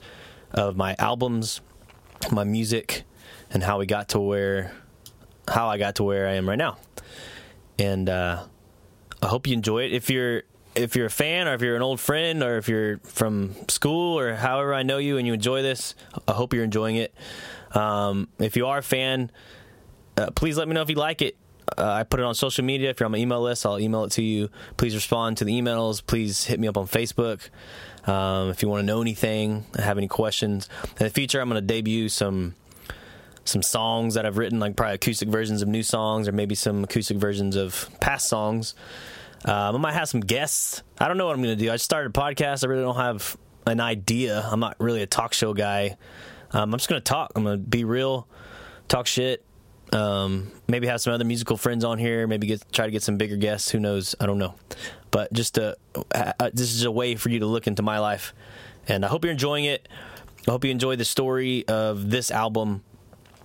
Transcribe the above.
of my albums, my music and how we got to where, how I got to where I am right now. And, uh, I hope you enjoy it. If you're if you're a fan, or if you're an old friend, or if you're from school, or however I know you and you enjoy this, I hope you're enjoying it. Um, if you are a fan, uh, please let me know if you like it. Uh, I put it on social media. If you're on my email list, I'll email it to you. Please respond to the emails. Please hit me up on Facebook. Um, if you want to know anything, have any questions in the future, I'm going to debut some some songs that I've written, like probably acoustic versions of new songs, or maybe some acoustic versions of past songs. Um, I might have some guests. I don't know what I'm going to do. I just started a podcast. I really don't have an idea. I'm not really a talk show guy. Um, I'm just going to talk. I'm going to be real. Talk shit. Um, maybe have some other musical friends on here. Maybe get, try to get some bigger guests. Who knows? I don't know. But just to, uh, uh, this is a way for you to look into my life. And I hope you're enjoying it. I hope you enjoy the story of this album.